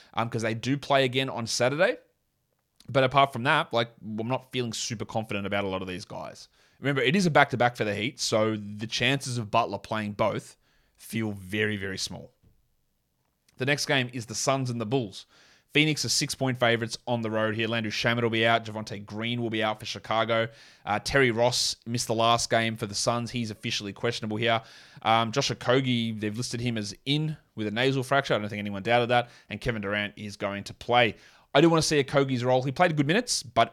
because um, they do play again on saturday but apart from that like i'm not feeling super confident about a lot of these guys remember it is a back-to-back for the heat so the chances of butler playing both feel very very small the next game is the suns and the bulls Phoenix are six-point favorites on the road here. Landry Shamet will be out. Javonte Green will be out for Chicago. Uh, Terry Ross missed the last game for the Suns. He's officially questionable here. Um, Joshua Kogi, they've listed him as in with a nasal fracture. I don't think anyone doubted that. And Kevin Durant is going to play. I do want to see a Kogi's role. He played good minutes, but